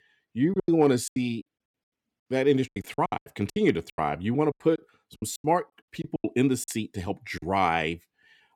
you really want to see that industry thrive continue to thrive you want to put some smart people in the seat to help drive